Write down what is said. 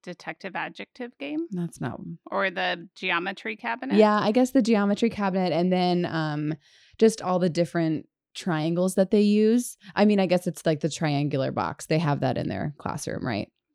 detective adjective game that's not or the geometry cabinet yeah i guess the geometry cabinet and then um just all the different triangles that they use i mean i guess it's like the triangular box they have that in their classroom right